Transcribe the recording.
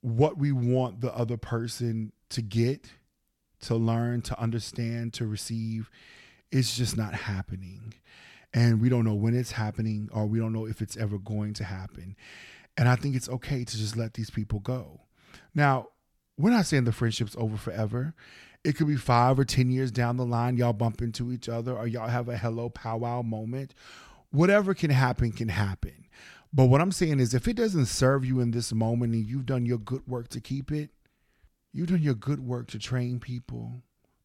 what we want the other person to get, to learn, to understand, to receive is just not happening. And we don't know when it's happening, or we don't know if it's ever going to happen. And I think it's okay to just let these people go. Now, we're not saying the friendship's over forever. It could be five or 10 years down the line, y'all bump into each other, or y'all have a hello powwow moment. Whatever can happen, can happen. But what I'm saying is if it doesn't serve you in this moment, and you've done your good work to keep it, you've done your good work to train people,